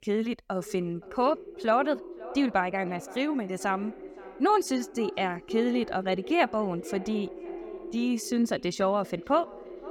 kedeligt at finde på plottet. De vil bare i gang med at skrive med det samme. Nogle synes, det er kedeligt at redigere bogen, fordi de synes, at det er sjovere at finde på.